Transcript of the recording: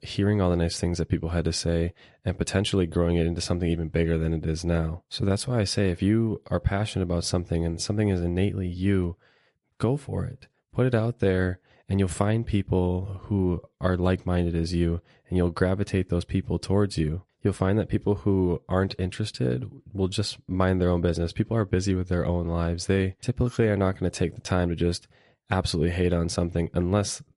hearing all the nice things that people had to say and potentially growing it into something even bigger than it is now. So that's why I say if you are passionate about something and something is innately you, go for it. Put it out there and you'll find people who are like minded as you and you'll gravitate those people towards you you find that people who aren't interested will just mind their own business. People are busy with their own lives. They typically are not going to take the time to just absolutely hate on something unless